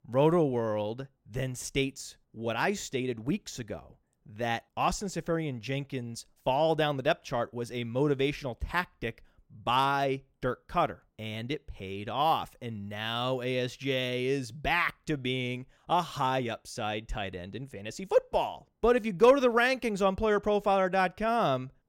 RotoWorld then states what I stated weeks ago that Austin Seferian Jenkins' fall down the depth chart was a motivational tactic by Dirk Cutter. And it paid off. And now ASJ is back to being a high upside tight end in fantasy football. But if you go to the rankings on playerprofiler.com,